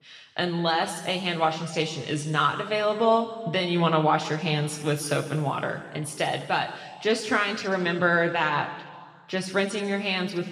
unless a hand washing station is not available, then you want to wash your hands with soap and water instead. But just trying to remember that just rinsing your hands with